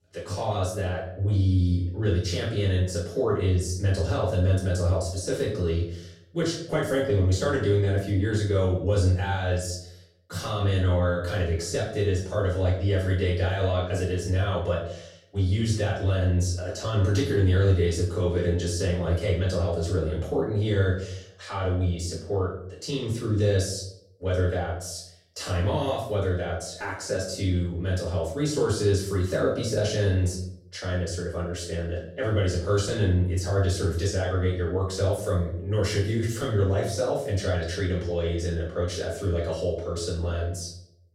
the cause that we really champion and support is mental health and men's mental health specifically which quite frankly when we started doing that a few years ago wasn't as common or kind of accepted as part of like the everyday dialogue as it is now but we used that lens a ton particularly in the early days of covid and just saying like hey mental health is really important here how do we support the team through this whether that's time off whether that's access to mental health resources free therapy sessions Trying to sort of understand that everybody's a person and it's hard to sort of disaggregate your work self from, nor should you, from your life self and trying to treat employees and approach that through like a whole person lens.